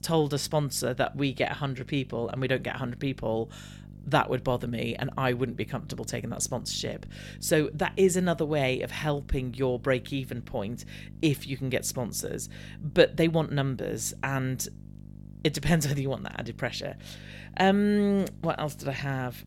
told a sponsor that we get 100 people and we don't get 100 people, that would bother me and I wouldn't be comfortable taking that sponsorship. So that is another way of helping your break even point if you can get sponsors, but they want numbers and it depends whether you want that added pressure. Um, what else did I have? Uh,